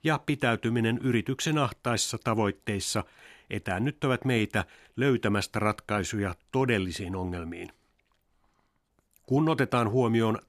ja pitäytyminen yrityksen ahtaissa tavoitteissa etännyttävät meitä löytämästä ratkaisuja todellisiin ongelmiin. Kun otetaan huomioon